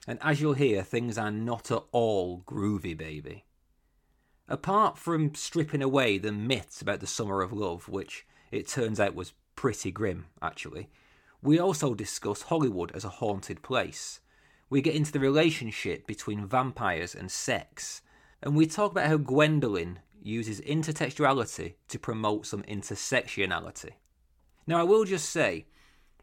and as you'll hear things are not at all groovy baby. Apart from stripping away the myths about the summer of love which it turns out was Pretty grim, actually. We also discuss Hollywood as a haunted place. We get into the relationship between vampires and sex. And we talk about how Gwendolyn uses intertextuality to promote some intersectionality. Now, I will just say,